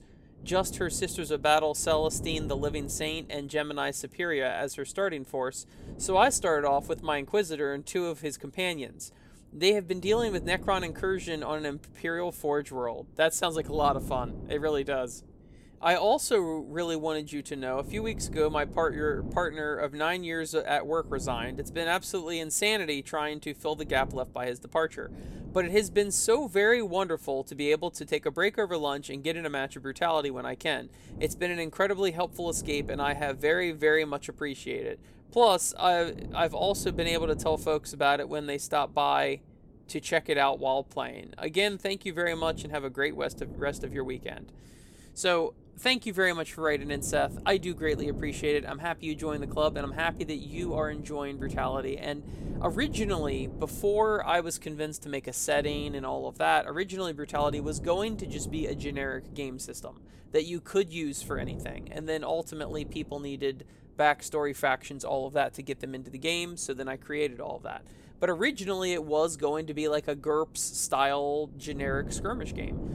Just her Sisters of Battle, Celestine the Living Saint, and Gemini Superior as her starting force. So I started off with my Inquisitor and two of his companions. They have been dealing with Necron incursion on an Imperial Forge world. That sounds like a lot of fun. It really does. I also really wanted you to know a few weeks ago my partner partner of 9 years at work resigned. It's been absolutely insanity trying to fill the gap left by his departure. But it has been so very wonderful to be able to take a break over lunch and get in a match of brutality when I can. It's been an incredibly helpful escape and I have very very much appreciated it. Plus, I I've, I've also been able to tell folks about it when they stop by to check it out while playing. Again, thank you very much and have a great rest of rest of your weekend. So Thank you very much for writing in, Seth. I do greatly appreciate it. I'm happy you joined the club, and I'm happy that you are enjoying Brutality. And originally, before I was convinced to make a setting and all of that, originally, Brutality was going to just be a generic game system that you could use for anything. And then ultimately, people needed. Backstory factions, all of that, to get them into the game. So then I created all of that. But originally it was going to be like a GURPS style generic skirmish game.